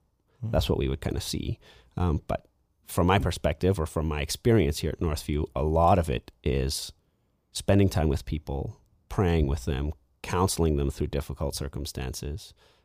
That's what we would kind of see. Um, but from my perspective, or from my experience here at Northview, a lot of it is spending time with people, praying with them, counseling them through difficult circumstances.